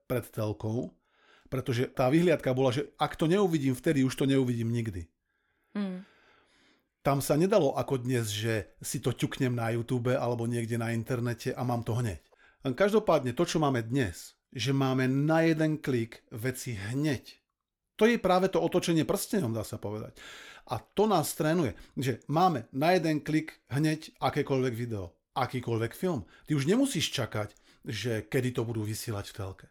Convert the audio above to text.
pred telkou, pretože tá vyhliadka bola, že ak to neuvidím vtedy, už to neuvidím nikdy tam sa nedalo ako dnes, že si to ťuknem na YouTube alebo niekde na internete a mám to hneď. Každopádne to, čo máme dnes, že máme na jeden klik veci hneď. To je práve to otočenie prstenom, dá sa povedať. A to nás trénuje, že máme na jeden klik hneď akékoľvek video, akýkoľvek film. Ty už nemusíš čakať, že kedy to budú vysielať v telke.